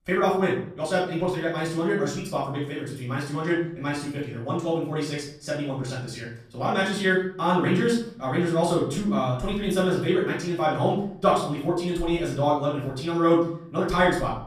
Favorite off a win. We also have any books that you're at minus 200, our sweet spot for big favorites between minus 200 and minus 250. They're 112 and 46, 71% this year. So a lot of matches here on the Rangers. Uh Rangers are also two, uh 23 and 7 as a favorite, 19 and 5 at home. Ducks only 14 and 28 as a dog, 11 and 14 on the road. Another tired spot.